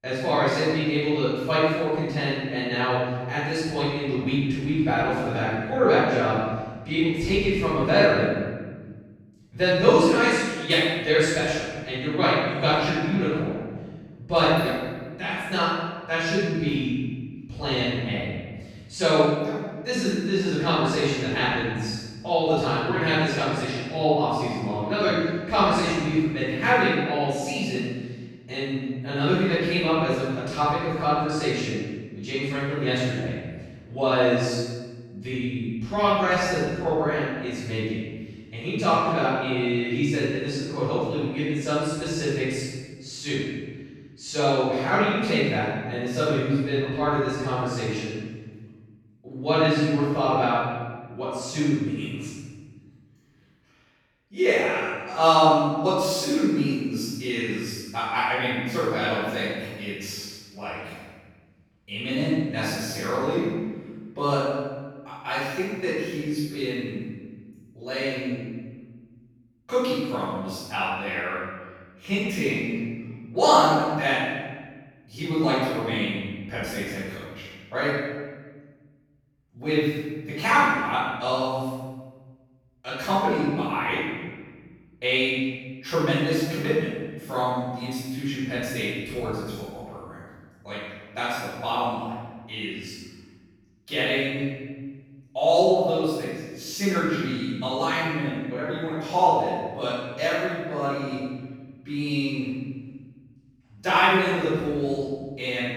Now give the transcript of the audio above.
as far as him being able to fight for contend and now at this point in the week to week battle for the backup quarterback job be able to take it from a veteran then those guys yeah they're special and you're right you got your unicorn but yep that's not that shouldn't be plan a so yeah. this is this is a conversation that happens all the time we're going to have this conversation all off season long another conversation we've been having all season and another thing that came up as a, a topic of conversation with James Franklin yesterday was the progress that the program is making and he talked about he said and this is the quote hopefully we can get into some specifics soon so how do you take that? And as somebody who's been a part of this conversation, what is your thought about what soon means? Yeah, um what soon means is I, I mean, certainly I don't think it's like imminent necessarily, but I think that he's been laying cookie crumbs out there hinting one that he would like to remain Penn State's head coach, right? With the caveat of accompanied by a tremendous commitment from the institution Penn State towards its football program. Like that's the bottom line is getting all of those things, synergy, alignment, whatever you want to call it, but everybody being Diving into the pool and